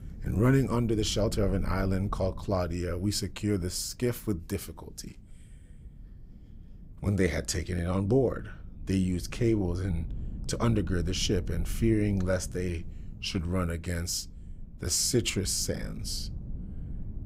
And running under the shelter of an island called Claudia, we secured the skiff with difficulty. When they had taken it on board, they used cables and to undergird the ship, and fearing lest they should run against the citrus sands.